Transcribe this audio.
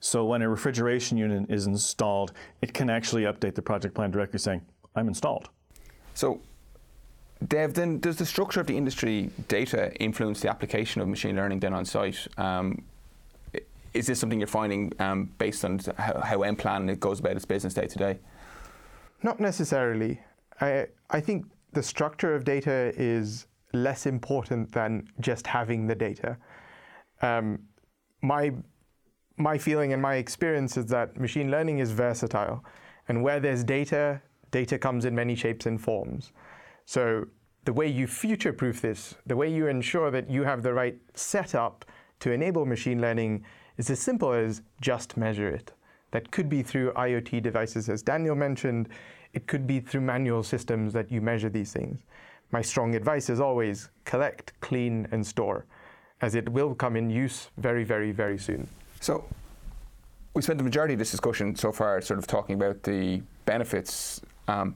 So when a refrigeration unit is installed, it can actually update the project plan directly, saying, "I'm installed." So, Dev, then does the structure of the industry data influence the application of machine learning then on site? Um, is this something you're finding um, based on how, how M Plan it goes about its business day to day? Not necessarily. I I think the structure of data is. Less important than just having the data. Um, my, my feeling and my experience is that machine learning is versatile. And where there's data, data comes in many shapes and forms. So the way you future proof this, the way you ensure that you have the right setup to enable machine learning, is as simple as just measure it. That could be through IoT devices, as Daniel mentioned, it could be through manual systems that you measure these things. My strong advice is always collect, clean, and store, as it will come in use very, very, very soon. So, we spent the majority of this discussion so far sort of talking about the benefits um,